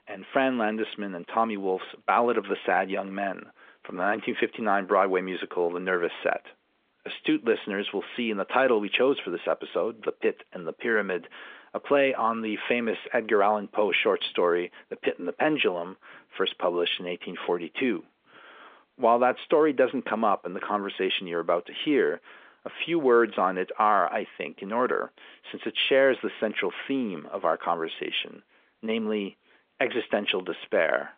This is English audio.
and Fran Landisman and Tommy Wolfe's Ballad of the Sad Young Men from the 1959 Broadway musical The Nervous Set. Astute listeners will see in the title we chose for this episode, The Pit and the Pyramid, a play on the famous Edgar Allan Poe short story, The Pit and the Pendulum, first published in 1842. While that story doesn't come up in the conversation you're about to hear, a few words on it are, I think, in order, since it shares the central theme of our conversation, namely, existential despair,